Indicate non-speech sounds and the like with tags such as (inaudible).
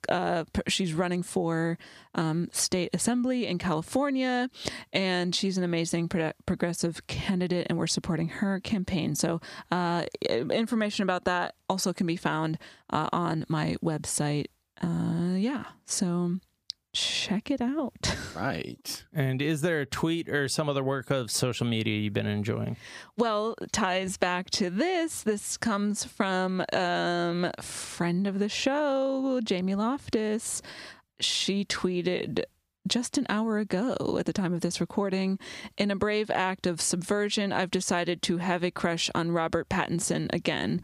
Uh, she's running for. Um, state assembly in california and she's an amazing pro- progressive candidate and we're supporting her campaign so uh, information about that also can be found uh, on my website uh, yeah so check it out right (laughs) and is there a tweet or some other work of social media you've been enjoying well ties back to this this comes from um, friend of the show jamie loftus she tweeted just an hour ago at the time of this recording, in a brave act of subversion, I've decided to have a crush on Robert Pattinson again.